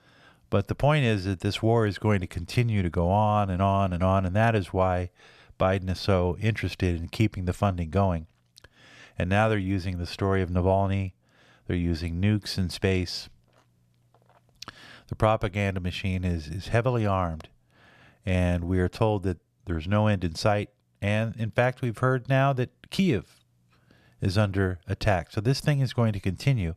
But the point is that this war is going to continue to go on and on and on. And that is why Biden is so interested in keeping the funding going. And now they're using the story of Navalny, they're using nukes in space the propaganda machine is, is heavily armed, and we are told that there's no end in sight. and in fact, we've heard now that kiev is under attack. so this thing is going to continue.